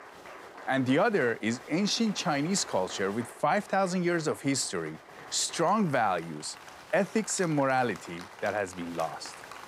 And the other is ancient Chinese culture with 5000 years of history, strong values, ethics and morality that has been lost.